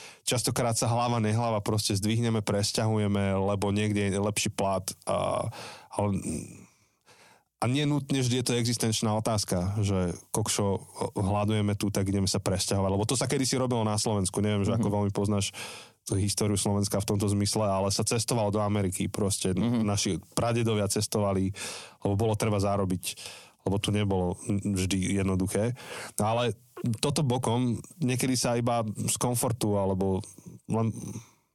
častokrát sa hlava nehlava proste zdvihneme, presťahujeme, lebo niekde je lepší plat. A, a, a nenútne vždy je to existenčná otázka, že kokšo hľadujeme tu, tak ideme sa presťahovať. Lebo to sa kedysi robilo na Slovensku, neviem, že mm-hmm. ako veľmi poznáš históriu Slovenska v tomto zmysle, ale sa cestoval do Ameriky proste. Mm-hmm. Naši pradedovia cestovali, lebo bolo treba zarobiť, lebo tu nebolo vždy jednoduché. No, ale toto bokom niekedy sa iba z komfortu alebo len